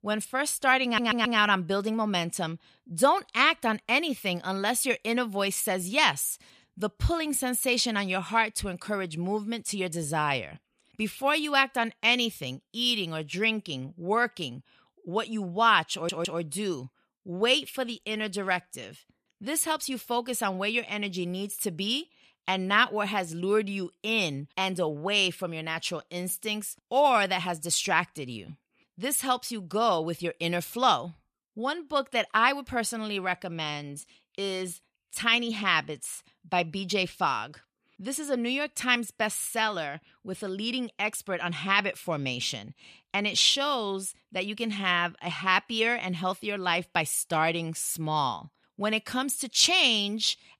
when first starting out on building momentum, don't act on anything unless your inner voice says yes, the pulling sensation on your heart to encourage movement to your desire. Before you act on anything, eating or drinking, working, what you watch or do, wait for the inner directive. This helps you focus on where your energy needs to be. And not what has lured you in and away from your natural instincts or that has distracted you. This helps you go with your inner flow. One book that I would personally recommend is Tiny Habits by BJ Fogg. This is a New York Times bestseller with a leading expert on habit formation, and it shows that you can have a happier and healthier life by starting small. When it comes to change,